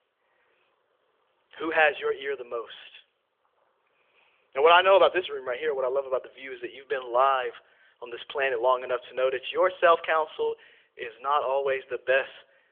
Who has your ear the most? Now, what I know about this room right here, what I love about the view is that you've been live on this planet long enough to know that your self-counsel is not always the best